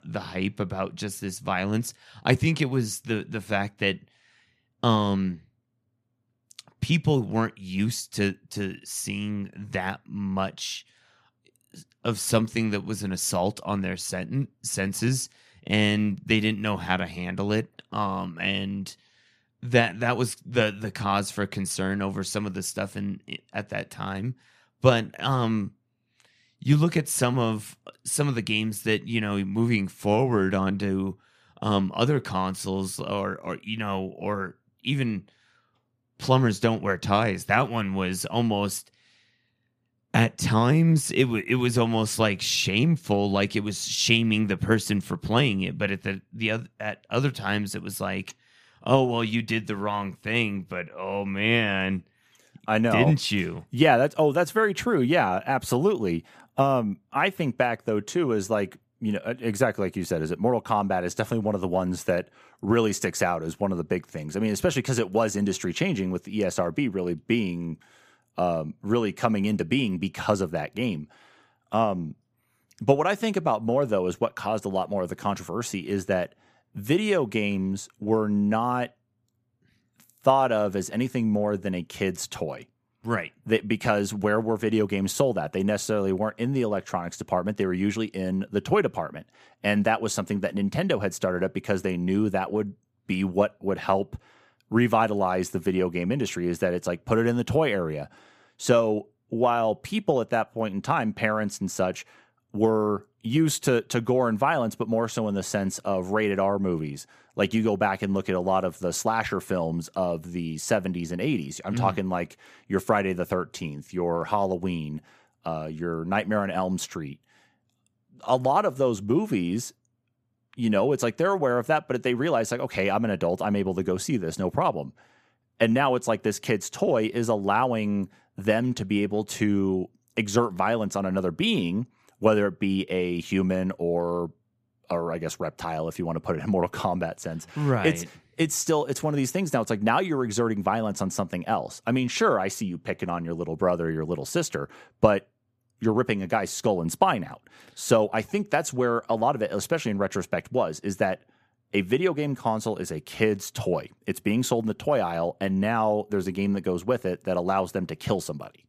the hype about just this violence. I think it was the, the fact that um people weren't used to to seeing that much of something that was an assault on their senten- senses and they didn't know how to handle it. Um, and that that was the the cause for concern over some of the stuff in at that time, but um. You look at some of some of the games that you know moving forward onto um, other consoles, or, or you know, or even plumbers don't wear ties. That one was almost at times it was it was almost like shameful, like it was shaming the person for playing it. But at the the other, at other times, it was like, oh well, you did the wrong thing. But oh man, I know didn't you? Yeah, that's oh that's very true. Yeah, absolutely. Um, I think back though, too, is like, you know, exactly like you said, is it Mortal Kombat is definitely one of the ones that really sticks out as one of the big things. I mean, especially because it was industry changing with the ESRB really being, um, really coming into being because of that game. Um, but what I think about more though is what caused a lot more of the controversy is that video games were not thought of as anything more than a kid's toy. Right. They, because where were video games sold at? They necessarily weren't in the electronics department. They were usually in the toy department. And that was something that Nintendo had started up because they knew that would be what would help revitalize the video game industry is that it's like put it in the toy area. So while people at that point in time, parents and such, were used to, to gore and violence but more so in the sense of rated r movies like you go back and look at a lot of the slasher films of the 70s and 80s i'm mm-hmm. talking like your friday the 13th your halloween uh, your nightmare on elm street a lot of those movies you know it's like they're aware of that but they realize like okay i'm an adult i'm able to go see this no problem and now it's like this kid's toy is allowing them to be able to exert violence on another being whether it be a human or, or i guess reptile if you want to put it in mortal kombat sense right it's, it's still it's one of these things now it's like now you're exerting violence on something else i mean sure i see you picking on your little brother or your little sister but you're ripping a guy's skull and spine out so i think that's where a lot of it especially in retrospect was is that a video game console is a kid's toy it's being sold in the toy aisle and now there's a game that goes with it that allows them to kill somebody